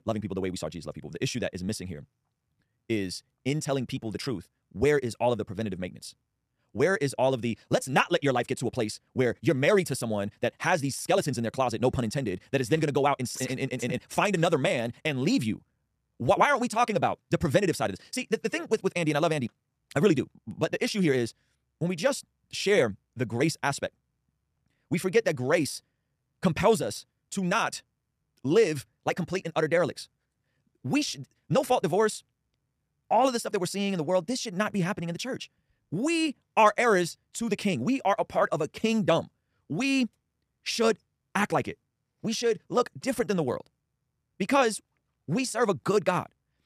loving people the way we saw Jesus love people. The issue that is missing here is in telling people the truth, where is all of the preventative maintenance? Where is all of the let's not let your life get to a place where you're married to someone that has these skeletons in their closet, no pun intended, that is then going to go out and, and, and, and, and, and, and find another man and leave you. Why aren't we talking about the preventative side of this? See, the, the thing with, with Andy, and I love Andy, I really do, but the issue here is when we just share the grace aspect. We forget that grace compels us to not live like complete and utter derelicts. We should no fault divorce all of the stuff that we're seeing in the world. This should not be happening in the church. We are heirs to the king. We are a part of a kingdom. We should act like it. We should look different than the world because we serve a good God.